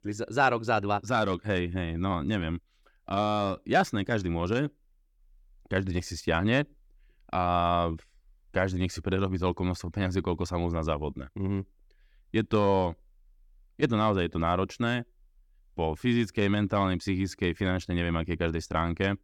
Z- za rok, za dva. Za rok, hej, hej, no, neviem. Uh, jasné, každý môže, každý nech si stiahne a každý nech si prerobí toľko množstvo peniazy, koľko sa mu zná závodné. Je to naozaj je to náročné, po fyzickej, mentálnej, psychickej, finančnej, neviem, aké každej stránke.